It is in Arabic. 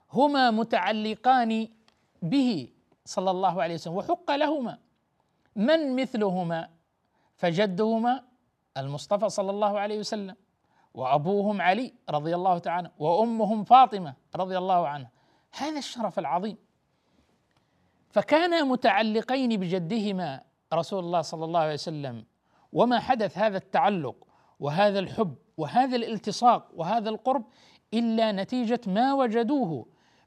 هما متعلقان به صلى الله عليه وسلم وحق لهما من مثلهما فجدهما المصطفى صلى الله عليه وسلم وابوهم علي رضي الله تعالى وامهم فاطمه رضي الله عنها هذا الشرف العظيم فكانا متعلقين بجدهما رسول الله صلى الله عليه وسلم وما حدث هذا التعلق وهذا الحب وهذا الالتصاق وهذا القرب الا نتيجه ما وجدوه